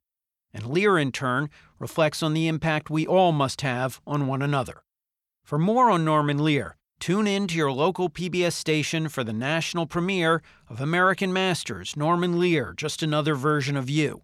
and lear in turn reflects on the impact we all must have on one another for more on norman lear tune in to your local pbs station for the national premiere of american masters norman lear just another version of you